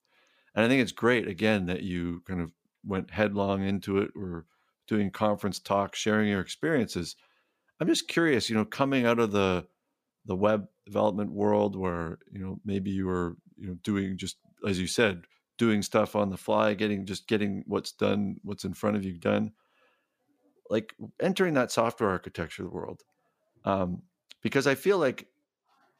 and i think it's great again that you kind of went headlong into it or doing conference talks sharing your experiences i'm just curious you know coming out of the the web development world where you know maybe you were you know doing just as you said doing stuff on the fly getting just getting what's done what's in front of you done like entering that software architecture world, um, because I feel like